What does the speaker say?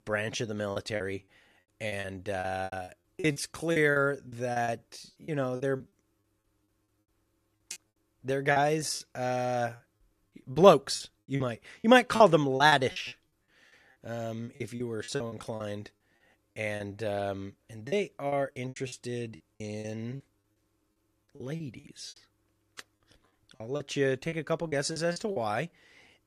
branch of the military, and uh it's clear that, you know, they're they're guys, uh blokes, you might you might call them laddish, um, if you were so inclined. And um and they are interested in ladies. I'll let you take a couple guesses as to why,